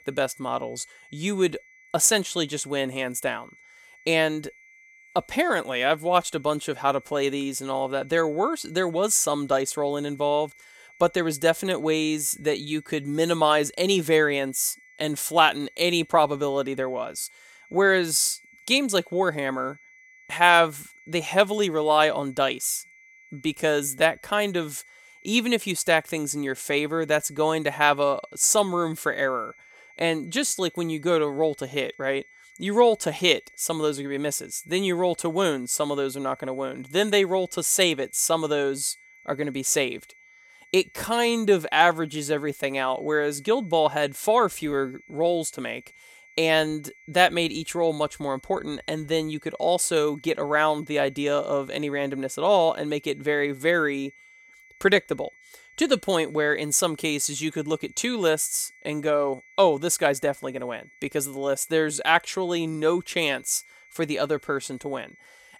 the best models you would essentially just win hands down and apparently i've watched a bunch of how to play these and all of that there, were, there was some dice rolling involved but there was definite ways that you could minimize any variance and flatten any probability there was whereas games like warhammer have they heavily rely on dice because that kind of, even if you stack things in your favor, that's going to have a some room for error, and just like when you go to roll to hit, right? You roll to hit, some of those are gonna be misses. Then you roll to wound, some of those are not gonna wound. Then they roll to save it, some of those are gonna be saved. It kind of averages everything out, whereas Guild Ball had far fewer rolls to make. And that made each role much more important. And then you could also get around the idea of any randomness at all and make it very, very predictable. To the point where, in some cases, you could look at two lists and go, oh, this guy's definitely going to win because of the list. There's actually no chance for the other person to win.